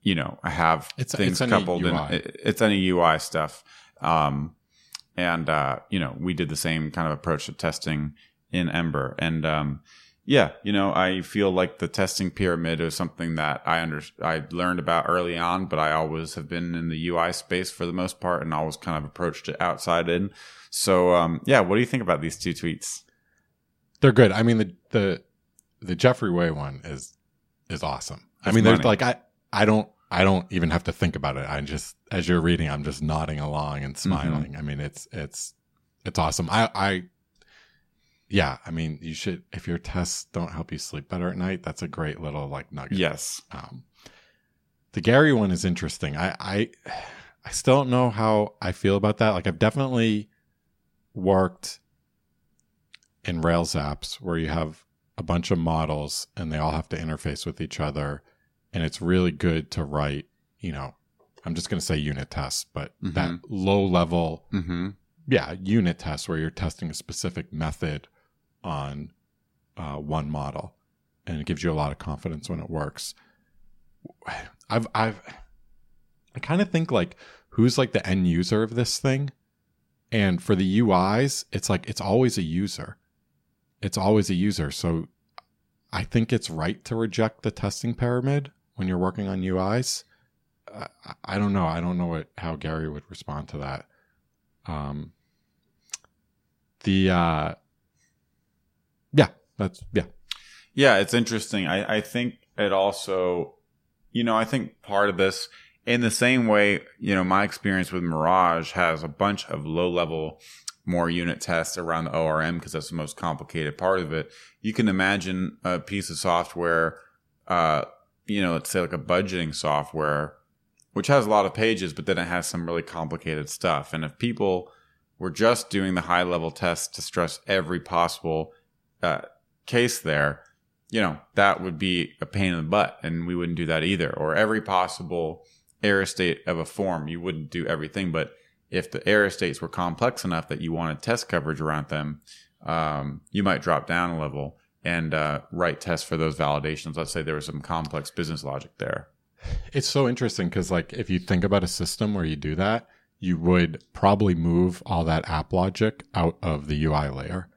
you know, I have it's a, things it's coupled in, in a, it's any UI stuff. um And, uh you know, we did the same kind of approach to testing in Ember. And, um yeah you know i feel like the testing pyramid is something that i under i learned about early on but i always have been in the ui space for the most part and always kind of approached it outside in so um yeah what do you think about these two tweets they're good i mean the the the jeffrey way one is is awesome it's i mean funny. there's like i i don't i don't even have to think about it i just as you're reading i'm just nodding along and smiling mm-hmm. i mean it's it's it's awesome i i yeah i mean you should if your tests don't help you sleep better at night that's a great little like nugget yes um, the gary one is interesting i i i still don't know how i feel about that like i've definitely worked in rails apps where you have a bunch of models and they all have to interface with each other and it's really good to write you know i'm just going to say unit tests but mm-hmm. that low level mm-hmm. yeah unit tests where you're testing a specific method on uh one model and it gives you a lot of confidence when it works. I've I've I kind of think like who's like the end user of this thing? And for the UIs, it's like it's always a user. It's always a user, so I think it's right to reject the testing pyramid when you're working on UIs. I, I don't know. I don't know what how Gary would respond to that. Um the uh yeah, that's yeah. Yeah, it's interesting. I, I think it also you know, I think part of this in the same way, you know, my experience with Mirage has a bunch of low level more unit tests around the ORM because that's the most complicated part of it. You can imagine a piece of software, uh you know, let's say like a budgeting software, which has a lot of pages, but then it has some really complicated stuff. And if people were just doing the high level tests to stress every possible uh, case there, you know, that would be a pain in the butt. And we wouldn't do that either. Or every possible error state of a form, you wouldn't do everything. But if the error states were complex enough that you wanted test coverage around them, um, you might drop down a level and uh, write tests for those validations. Let's say there was some complex business logic there. It's so interesting because, like, if you think about a system where you do that, you would probably move all that app logic out of the UI layer.